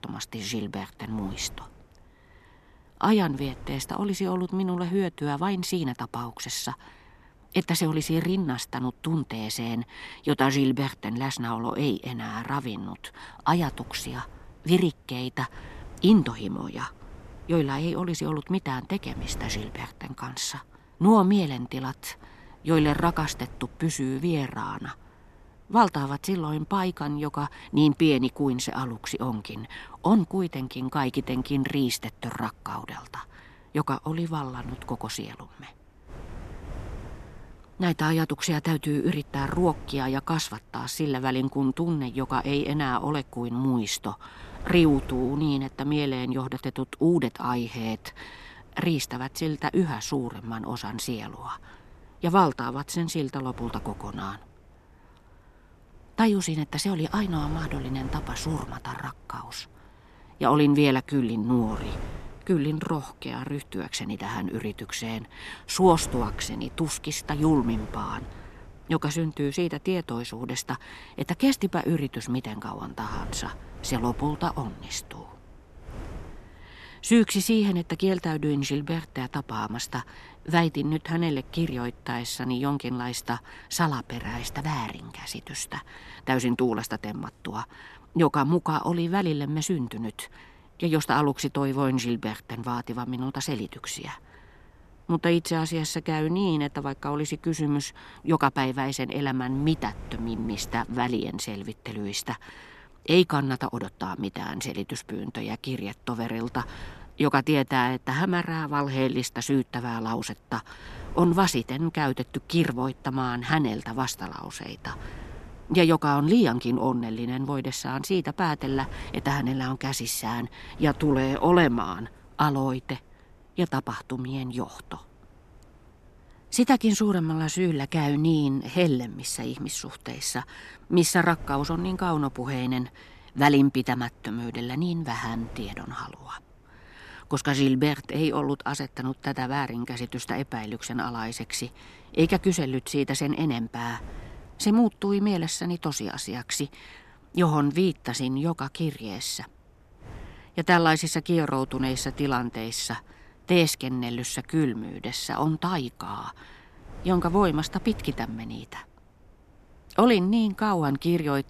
Gilberten muisto. Ajanvietteestä olisi ollut minulle hyötyä vain siinä tapauksessa, että se olisi rinnastanut tunteeseen, jota Gilberten läsnäolo ei enää ravinnut, ajatuksia virikkeitä, intohimoja, joilla ei olisi ollut mitään tekemistä Gilberten kanssa. Nuo mielentilat, joille rakastettu pysyy vieraana, valtaavat silloin paikan, joka niin pieni kuin se aluksi onkin, on kuitenkin kaikitenkin riistetty rakkaudelta, joka oli vallannut koko sielumme. Näitä ajatuksia täytyy yrittää ruokkia ja kasvattaa sillä välin, kun tunne, joka ei enää ole kuin muisto, riutuu niin, että mieleen johdatetut uudet aiheet riistävät siltä yhä suuremman osan sielua ja valtaavat sen siltä lopulta kokonaan. Tajusin, että se oli ainoa mahdollinen tapa surmata rakkaus, ja olin vielä kyllin nuori. Kyllin rohkea ryhtyäkseni tähän yritykseen, suostuakseni tuskista julmimpaan, joka syntyy siitä tietoisuudesta, että kestipä yritys miten kauan tahansa, se lopulta onnistuu. Syyksi siihen, että kieltäydyin Silberteä tapaamasta, väitin nyt hänelle kirjoittaessani jonkinlaista salaperäistä väärinkäsitystä, täysin tuulasta temmattua, joka muka oli välillemme syntynyt – ja josta aluksi toivoin Gilberten vaativa minulta selityksiä. Mutta itse asiassa käy niin, että vaikka olisi kysymys jokapäiväisen elämän mitättömimmistä välien selvittelyistä, ei kannata odottaa mitään selityspyyntöjä kirjetoverilta, joka tietää, että hämärää valheellista syyttävää lausetta on vasiten käytetty kirvoittamaan häneltä vastalauseita ja joka on liiankin onnellinen voidessaan siitä päätellä, että hänellä on käsissään ja tulee olemaan aloite ja tapahtumien johto. Sitäkin suuremmalla syyllä käy niin hellemmissä ihmissuhteissa, missä rakkaus on niin kaunopuheinen, välinpitämättömyydellä niin vähän tiedonhalua. Koska Gilbert ei ollut asettanut tätä väärinkäsitystä epäilyksen alaiseksi, eikä kysellyt siitä sen enempää, se muuttui mielessäni tosiasiaksi, johon viittasin joka kirjeessä. Ja tällaisissa kieroutuneissa tilanteissa, teeskennellyssä kylmyydessä on taikaa, jonka voimasta pitkitämme niitä. Olin niin kauan